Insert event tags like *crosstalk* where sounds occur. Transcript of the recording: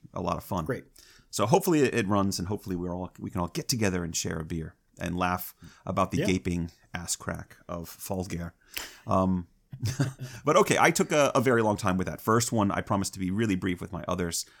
a lot of fun. Great. So hopefully it runs, and hopefully we all we can all get together and share a beer and laugh about the yeah. gaping ass crack of Folger. Um *laughs* But okay, I took a, a very long time with that first one. I promise to be really brief with my others.